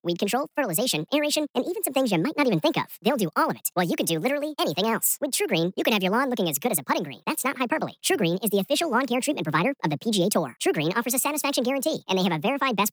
weed control, fertilization, aeration, and even some things you might not even think of. They'll do all of it, while well, you can do literally anything else. With True Green, you can have your lawn looking as good as a putting green. That's not hyperbole. True green is the official lawn care treatment provider of the PGA Tour. True green offers a satisfaction guarantee, and they have a verified best